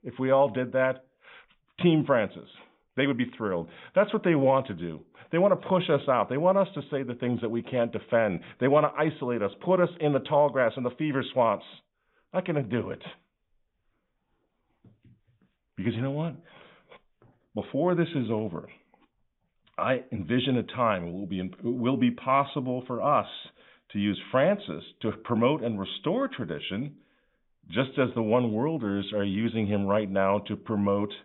if we all did that? Team Francis. They would be thrilled. That's what they want to do. They want to push us out. They want us to say the things that we can't defend. They want to isolate us, put us in the tall grass and the fever swamps. Not going to do it. Because you know what? Before this is over, I envision a time it will be, will be possible for us to use Francis to promote and restore tradition, just as the One Worlders are using him right now to promote